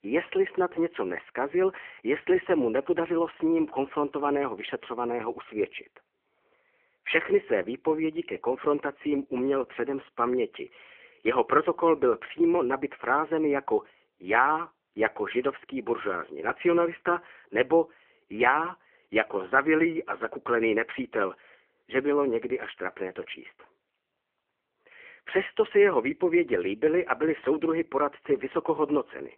jestli snad něco neskazil, jestli se mu nepodařilo s ním konfrontovaného vyšetřovaného usvědčit. Všechny své výpovědi ke konfrontacím uměl předem z paměti. Jeho protokol byl přímo nabit frázemi jako já, jako židovský buržoázní nacionalista, nebo já, jako zavilý a zakuklený nepřítel, že bylo někdy až trapné to číst. Přesto se jeho výpovědi líbily a byly soudruhy poradci vysokohodnoceny.